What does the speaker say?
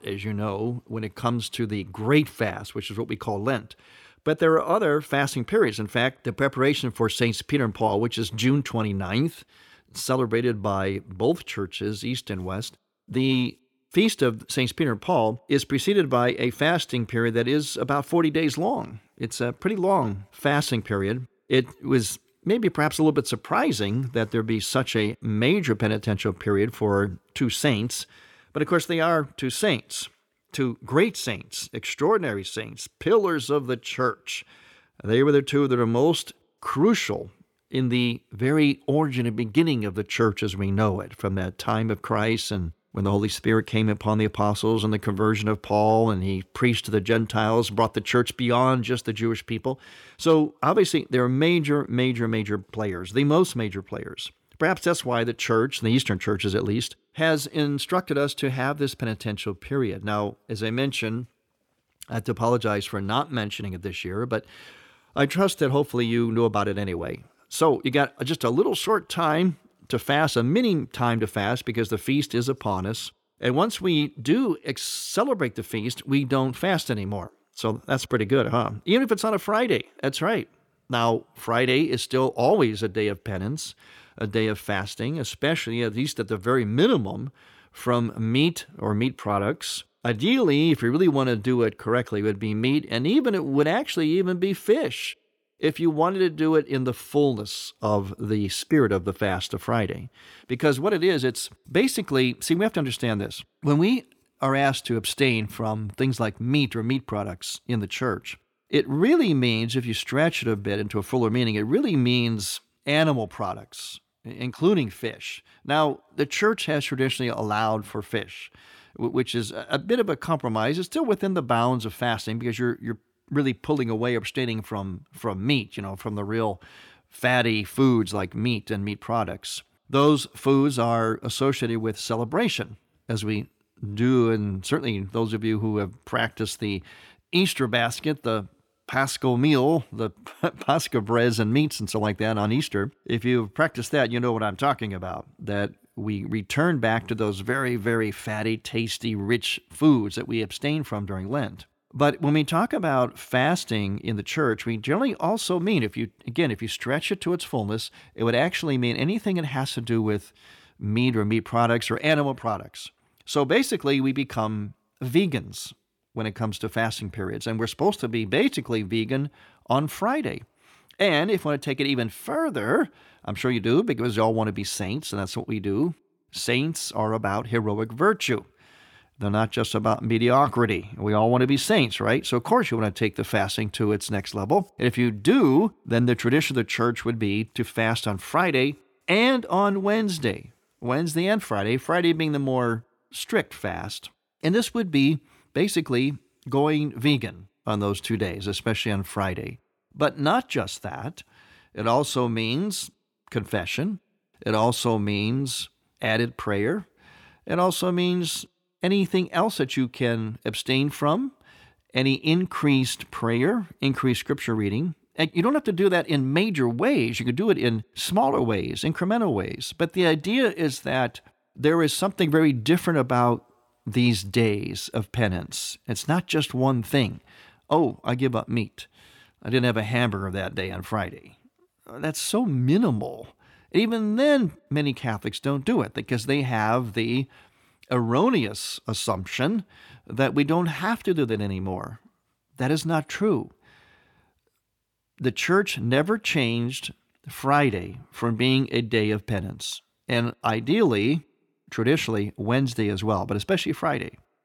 as you know, when it comes to the great fast, which is what we call Lent. But there are other fasting periods. In fact, the preparation for Saints Peter and Paul, which is June 29th, celebrated by both churches, East and West, the feast of Saints Peter and Paul is preceded by a fasting period that is about 40 days long. It's a pretty long fasting period. It was Maybe perhaps a little bit surprising that there be such a major penitential period for two saints, but of course they are two saints, two great saints, extraordinary saints, pillars of the church. They were the two that are most crucial in the very origin and beginning of the church as we know it, from that time of Christ and when the holy spirit came upon the apostles and the conversion of paul and he preached to the gentiles brought the church beyond just the jewish people so obviously they're major major major players the most major players perhaps that's why the church the eastern churches at least has instructed us to have this penitential period now as i mentioned i have to apologize for not mentioning it this year but i trust that hopefully you knew about it anyway so you got just a little short time to fast a mini time to fast because the feast is upon us and once we do ex- celebrate the feast we don't fast anymore so that's pretty good huh even if it's on a friday that's right now friday is still always a day of penance a day of fasting especially at least at the very minimum from meat or meat products ideally if you really want to do it correctly it would be meat and even it would actually even be fish if you wanted to do it in the fullness of the spirit of the Fast of Friday. Because what it is, it's basically, see, we have to understand this. When we are asked to abstain from things like meat or meat products in the church, it really means, if you stretch it a bit into a fuller meaning, it really means animal products, including fish. Now, the church has traditionally allowed for fish, which is a bit of a compromise. It's still within the bounds of fasting because you're, you're, really pulling away, abstaining from, from meat, you know, from the real fatty foods like meat and meat products. Those foods are associated with celebration, as we do, and certainly those of you who have practiced the Easter basket, the Pasco meal, the Pasco breads and meats and so like that on Easter, if you've practiced that, you know what I'm talking about, that we return back to those very, very fatty, tasty, rich foods that we abstain from during Lent. But when we talk about fasting in the church, we generally also mean if you again, if you stretch it to its fullness, it would actually mean anything that has to do with meat or meat products or animal products. So basically we become vegans when it comes to fasting periods. And we're supposed to be basically vegan on Friday. And if we want to take it even further, I'm sure you do because you all want to be saints, and that's what we do. Saints are about heroic virtue. They're not just about mediocrity. We all want to be saints, right? So, of course, you want to take the fasting to its next level. And if you do, then the tradition of the church would be to fast on Friday and on Wednesday. Wednesday and Friday, Friday being the more strict fast. And this would be basically going vegan on those two days, especially on Friday. But not just that, it also means confession. It also means added prayer. It also means Anything else that you can abstain from, any increased prayer, increased scripture reading. And you don't have to do that in major ways. You could do it in smaller ways, incremental ways. But the idea is that there is something very different about these days of penance. It's not just one thing. Oh, I give up meat. I didn't have a hamburger that day on Friday. That's so minimal. Even then, many Catholics don't do it because they have the Erroneous assumption that we don't have to do that anymore. That is not true. The church never changed Friday from being a day of penance, and ideally, traditionally, Wednesday as well, but especially Friday.